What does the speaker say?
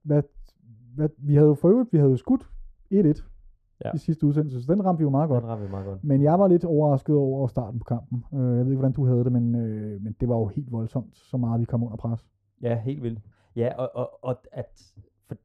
Hvad, hvad, hvad, hvad, vi havde jo skudt 1-1 ja. i sidste udsendelse, så den ramte vi jo meget godt. Den ramte vi meget godt. Men jeg var lidt overrasket over starten på kampen. Øh, jeg ved ikke, hvordan du havde det, men, øh, men det var jo helt voldsomt, så meget vi kom under pres. Ja, helt vildt. Ja, og, og, og at